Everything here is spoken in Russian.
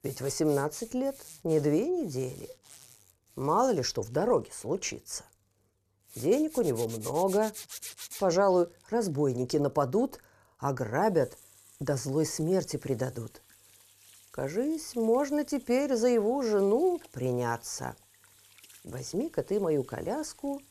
Ведь восемнадцать лет – не две недели. Мало ли, что в дороге случится. Денег у него много. Пожалуй, разбойники нападут, ограбят, до злой смерти предадут. Кажись, можно теперь за его жену приняться. «Возьми-ка ты мою коляску»